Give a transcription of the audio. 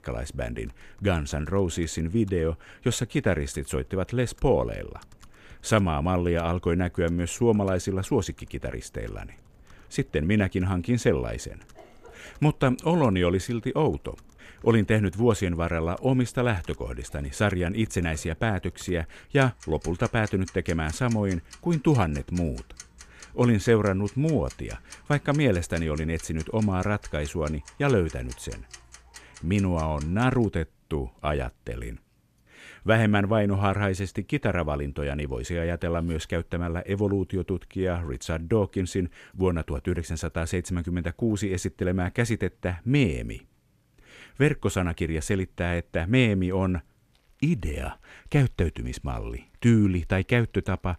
Guns N' Rosesin video, jossa kitaristit soittivat Les Samaa mallia alkoi näkyä myös suomalaisilla suosikkikitaristeillani. Sitten minäkin hankin sellaisen. Mutta oloni oli silti outo. Olin tehnyt vuosien varrella omista lähtökohdistani sarjan itsenäisiä päätöksiä ja lopulta päätynyt tekemään samoin kuin tuhannet muut olin seurannut muotia, vaikka mielestäni olin etsinyt omaa ratkaisuani ja löytänyt sen. Minua on narutettu, ajattelin. Vähemmän vainoharhaisesti kitaravalintojani voisi ajatella myös käyttämällä evoluutiotutkija Richard Dawkinsin vuonna 1976 esittelemää käsitettä meemi. Verkkosanakirja selittää, että meemi on idea, käyttäytymismalli, tyyli tai käyttötapa,